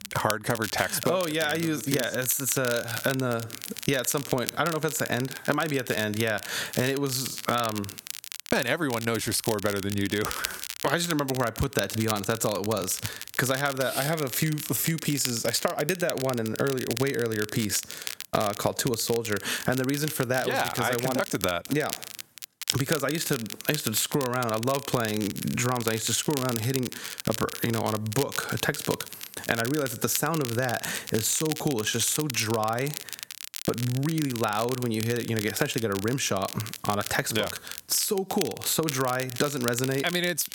hardcover textbook oh yeah i used piece? yeah it's it's a uh, and the yeah at some point i don't know if it's the end it might be at the end yeah and it was um and everyone knows your score better than you do I just didn't remember where I put that to be honest that's all it was cuz I have that I have a few a few pieces I start I did that one in an earlier way earlier piece uh, called to a soldier and the reason for that yeah, was because I, I conducted wanted to that Yeah because I used to I used to screw around I love playing drums I used to screw around hitting a, you know on a book a textbook and I realized that the sound of that is so cool it's just so dry but really loud when you hit it you know especially get a rim shot on a textbook yeah. So cool, so dry, doesn't resonate. I mean, it's